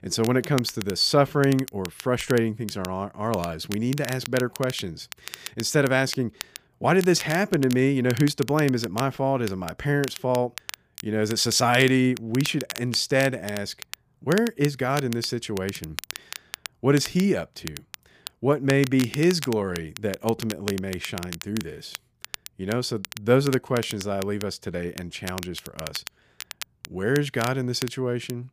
And so when it comes to the suffering or frustrating things in our, our lives, we need to ask better questions. Instead of asking, why did this happen to me? You know, who's to blame? Is it my fault? Is it my parents' fault? You know, is it society? We should instead ask, where is God in this situation? What is he up to? What may be his glory that ultimately may shine through this? You know, so those are the questions that I leave us today and challenges for us. Where is God in the situation?